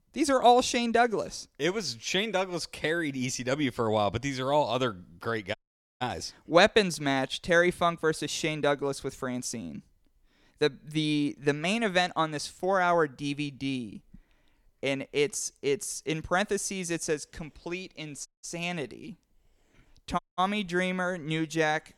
These are all Shane Douglas. It was Shane Douglas carried ECW for a while, but these are all other great guys. Weapons match Terry Funk versus Shane Douglas with Francine. The, the the main event on this four hour DVD, and it's it's in parentheses, it says complete insanity. Tommy Dreamer, New Jack,